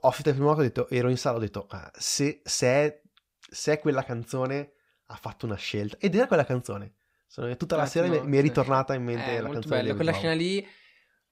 finito il primo che ho detto Ero in sala, ho detto, ah, se, se, se quella canzone ha fatto una scelta, ed era quella canzone. tutta la Grazie sera morte. mi è ritornata in mente è, la molto canzone bello. Di David quella scena lì.